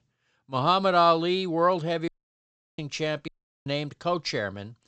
Muhammad Ali, world heavyweight boxing champion, named co chairman